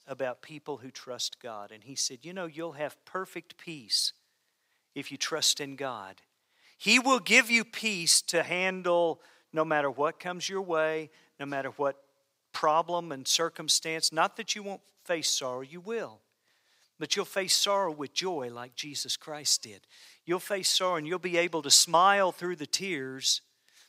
about people who trust God. And he said, You know, you'll have perfect peace if you trust in God, he will give you peace to handle. No matter what comes your way, no matter what problem and circumstance, not that you won't face sorrow, you will. But you'll face sorrow with joy like Jesus Christ did. You'll face sorrow and you'll be able to smile through the tears